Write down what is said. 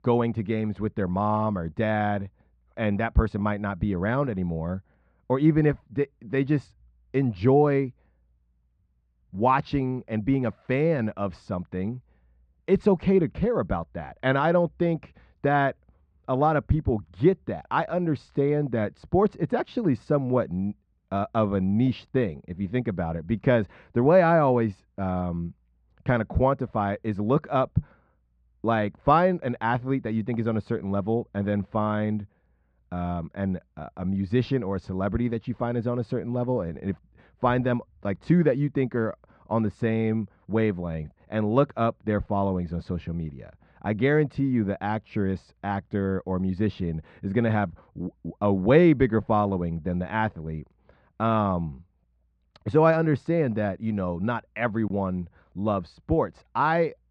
going to games with their mom or dad, and that person might not be around anymore, or even if they, they just enjoy watching and being a fan of something, it's okay to care about that. and i don't think, that a lot of people get that i understand that sports it's actually somewhat n- uh, of a niche thing if you think about it because the way i always um, kind of quantify it is look up like find an athlete that you think is on a certain level and then find um, and a, a musician or a celebrity that you find is on a certain level and, and if, find them like two that you think are on the same wavelength and look up their followings on social media. I guarantee you the actress, actor or musician is going to have w- a way bigger following than the athlete. Um, so I understand that, you know, not everyone loves sports. I